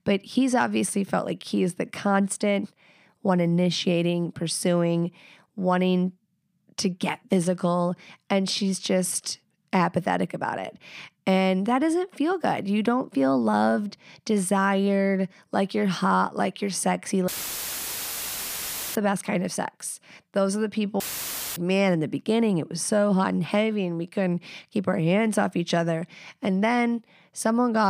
but he's obviously felt like he is the constant one initiating pursuing wanting to get physical and she's just apathetic about it and that doesn't feel good. You don't feel loved, desired, like you're hot, like you're sexy, like the best kind of sex? Those are the people like, man, in the beginning it was so hot and heavy and we couldn't keep our hands off each other. And then someone